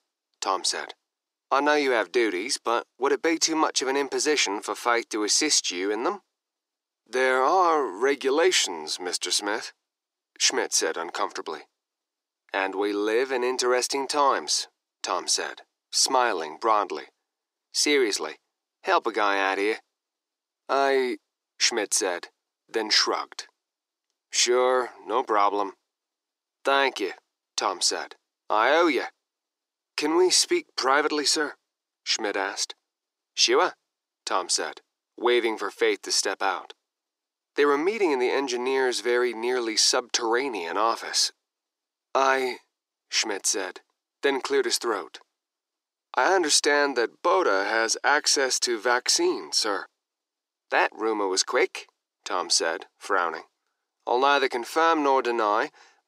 Tom said. I know you have duties, but would it be too much of an imposition for Faith to assist you in them? There are regulations, Mr. Smith, Schmidt said uncomfortably. And we live in interesting times, Tom said, smiling broadly. Seriously, help a guy out here. I, Schmidt said, then shrugged. Sure, no problem. Thank you, Tom said. I owe you. Can we speak privately, sir? Schmidt asked. Sure, Tom said, waving for Faith to step out. They were meeting in the engineer's very nearly subterranean office. I, Schmidt said, then cleared his throat. I understand that Boda has access to vaccine, sir. That rumor was quick, Tom said, frowning. I'll neither confirm nor deny,